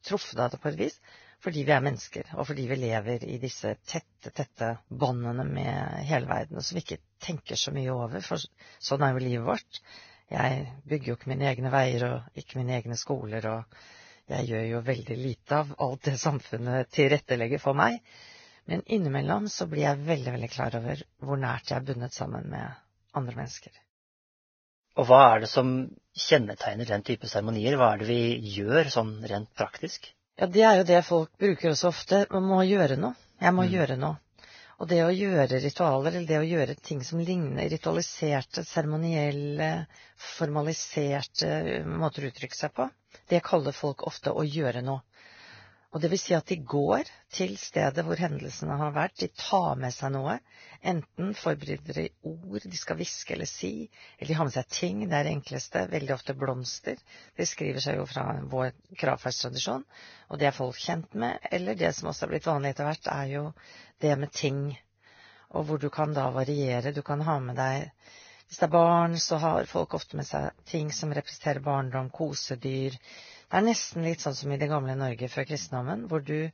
truffet av det på et vis fordi vi er mennesker, og fordi vi lever i disse tette, tette båndene med hele verden, og som vi ikke tenker så mye over. For sånn er jo livet vårt. Jeg bygger jo ikke mine egne veier, og ikke mine egne skoler, og jeg gjør jo veldig lite av alt det samfunnet tilrettelegger for meg. Men innimellom så blir jeg veldig veldig klar over hvor nært vi er bundet sammen med andre. mennesker. Og hva er det som kjennetegner den type seremonier? Hva er det vi gjør, sånn rent praktisk? Ja, det er jo det folk bruker også ofte. Man må gjøre noe. Jeg må mm. gjøre noe. Og det å gjøre ritualer eller det å gjøre ting som ligner ritualiserte, seremonielle, formaliserte måter å uttrykke seg på, det kaller folk ofte 'å gjøre noe'. Og det vil si at de går til stedet hvor hendelsene har vært, de tar med seg noe. Enten forbereder de ord de skal hviske eller si, eller de har med seg ting. Det er det enkleste. Veldig ofte blomster. Det skriver seg jo fra vår gravferdstradisjon, og det er folk kjent med. Eller det som også er blitt vanlig etter hvert, er jo det med ting. Og hvor du kan da variere. Du kan ha med deg Hvis det er barn, så har folk ofte med seg ting som representerer barndom, kosedyr. Det er nesten litt sånn som i det gamle Norge før kristendommen, hvor du